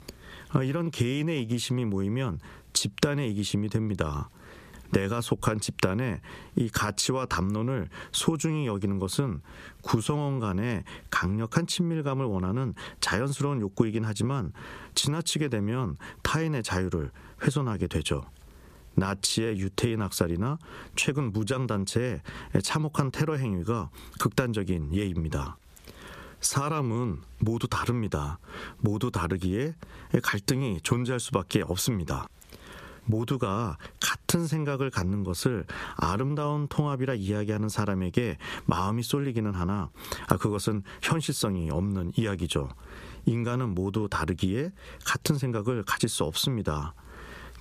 이런 개인의 이기심이 모이면 집단의 이기심이 됩니다 내가 속한 집단의 이 가치와 담론을 소중히 여기는 것은 구성원 간의 강력한 친밀감을 원하는 자연스러운 욕구이긴 하지만 지나치게 되면 타인의 자유를 훼손하게 되죠 나치의 유태인 학살이나 최근 무장단체의 참혹한 테러 행위가 극단적인 예입니다 사람은 모두 다릅니다 모두 다르기에 갈등이 존재할 수밖에 없습니다. 모두가 같은 생각을 갖는 것을 아름다운 통합이라 이야기하는 사람에게 마음이 쏠리기는 하나 그것은 현실성이 없는 이야기죠. 인간은 모두 다르기에 같은 생각을 가질 수 없습니다.